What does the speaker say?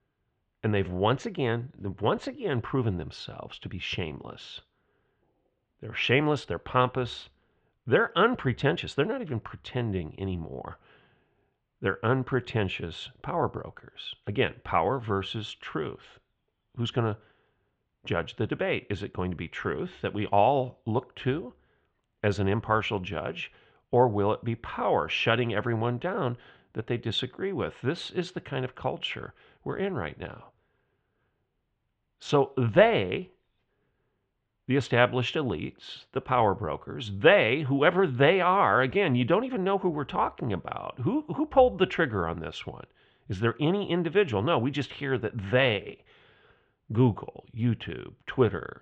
And they've once again once again proven themselves to be shameless. They're shameless, they're pompous. They're unpretentious. They're not even pretending anymore. They're unpretentious power brokers. Again, power versus truth. Who's going to judge the debate? Is it going to be truth that we all look to as an impartial judge? or will it be power shutting everyone down that they disagree with this is the kind of culture we're in right now so they the established elites the power brokers they whoever they are again you don't even know who we're talking about who who pulled the trigger on this one is there any individual no we just hear that they google youtube twitter